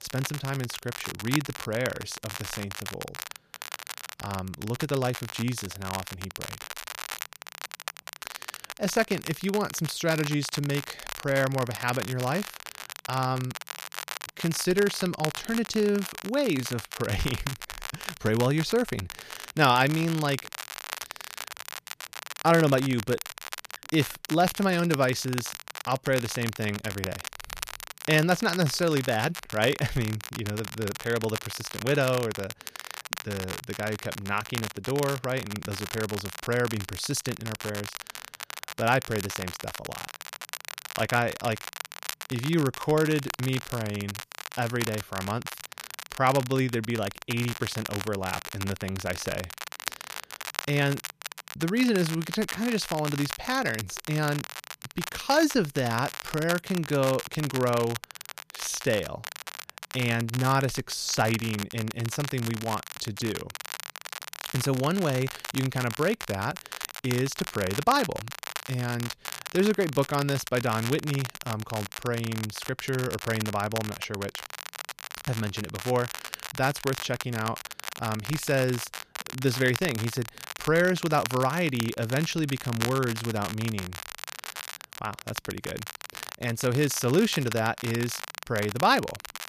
Spend some time in scripture, read the prayers of the saints of old. Um, look at the life of Jesus and how often he prayed. A second, if you want some strategies to make prayer more of a habit in your life, um, consider some alternative ways of praying. pray while you're surfing. Now, I mean, like, I don't know about you, but if left to my own devices, I'll pray the same thing every day. And that's not necessarily bad, right? I mean, you know, the, the parable, of the persistent widow or the, the, the guy who kept knocking at the door, right? And those are parables of prayer, being persistent in our prayers. But I pray the same stuff a lot. Like I, like, if you recorded me praying every day for a month, probably there'd be like 80% overlap in the things I say. And the reason is we can kind of just fall into these patterns and because of that, prayer can go can grow stale and not as exciting and and something we want to do. And so one way you can kind of break that is to pray the Bible and there's a great book on this by Don Whitney um, called Praying Scripture or Praying the Bible. I'm not sure which. I've mentioned it before. That's worth checking out. Um, he says this very thing. He said, Prayers without variety eventually become words without meaning. Wow, that's pretty good. And so his solution to that is pray the Bible.